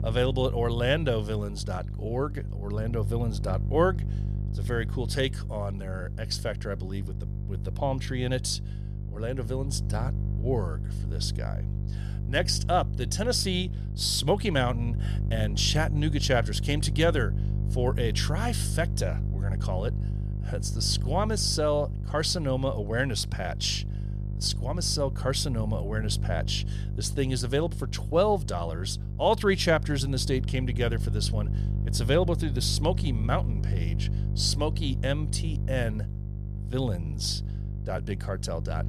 available at Orlando villains.org Orlando villains.org. It's a very cool take on their X factor. I believe with the, with the palm tree in it, Orlando villains.org for this guy. Next up the Tennessee smoky mountain and Chattanooga chapters came together for a trifecta. We're going to call it. That's the squamous cell carcinoma awareness patch The Squamous Cell Carcinoma Awareness Patch. This thing is available for twelve dollars. All three chapters in the state came together for this one. It's available through the Smoky Mountain page: